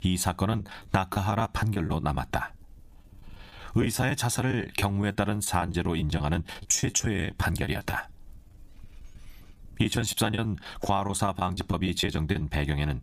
이 사건은 낙하하라 판결로 남았다 의사의 자살을 경무에 따른 사 산재로 인정하는 최초의 판결이었다 2014년 과로사 방지법이 제정된 배경에는